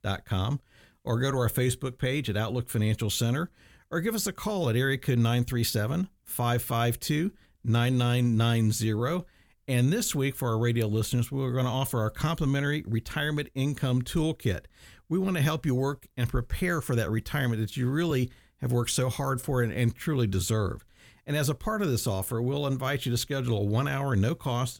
dot com, or go to our Facebook page at Outlook Financial Center, or give us a call at area code nine three seven five five two nine nine nine zero. And this week for our radio listeners, we're going to offer our complimentary retirement income toolkit. We want to help you work and prepare for that retirement that you really have worked so hard for and, and truly deserve. And as a part of this offer, we'll invite you to schedule a one hour, no cost,